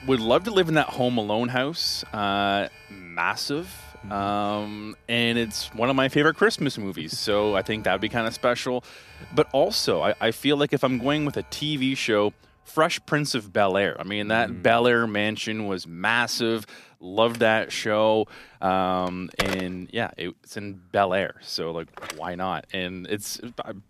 would love to live in that home alone house uh Massive, um, and it's one of my favorite Christmas movies. So I think that'd be kind of special. But also, I, I feel like if I'm going with a TV show, Fresh Prince of Bel Air. I mean, that mm-hmm. Bel Air mansion was massive. Loved that show, um, and yeah, it, it's in Bel Air. So like, why not? And it's